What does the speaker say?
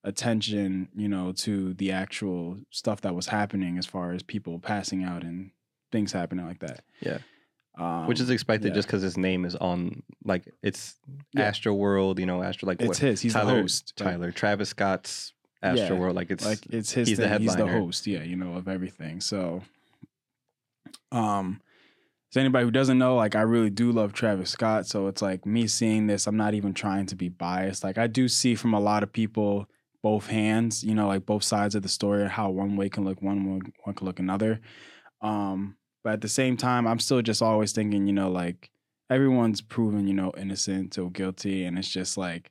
attention, you know, to the actual stuff that was happening as far as people passing out and things happening like that. Yeah, um, which is expected yeah. just because his name is on, like, it's yeah. Astro World, you know, Astro. Like, it's what? his. He's Tyler, the host. Tyler right? Travis Scott's Astro World. Yeah. Like, it's like it's his. He's thing. The He's the host. Yeah, you know, of everything. So. Um, so anybody who doesn't know like I really do love Travis Scott, so it's like me seeing this, I'm not even trying to be biased. Like I do see from a lot of people both hands, you know, like both sides of the story, how one way can look one way, one, one can look another. Um, but at the same time, I'm still just always thinking, you know, like everyone's proven, you know, innocent or guilty, and it's just like